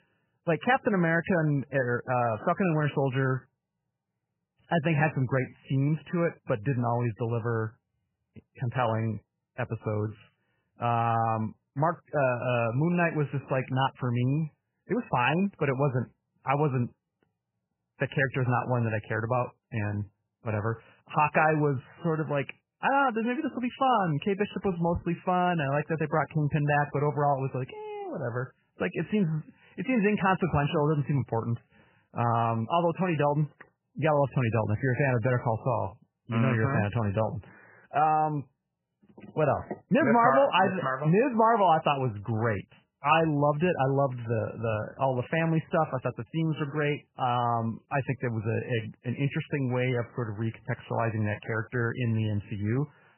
like Captain America and uh, Falcon and Winter Soldier i think had some great themes to it but didn't always deliver compelling episodes um, mark uh, uh, moon knight was just like not for me it was fine but it wasn't i wasn't the character is not one that i cared about and whatever hawkeye was sort of like i don't know this maybe this will be fun k bishop was mostly fun and i like that they brought kingpin back but overall it was like eh, whatever it's like it seems it seems inconsequential it doesn't seem important um, although tony Dalton... You gotta love Tony Dalton. If you're a fan of Better Call Saul, you know mm-hmm. you're a fan of Tony Dalton. Um, what else? Ms. Ms. Marvel, Mar- I th- Ms. Marvel. Ms. Marvel. I thought was great. I loved it. I loved the the all the family stuff. I thought the themes were great. Um, I think that was a, a an interesting way of sort of recontextualizing that character in the MCU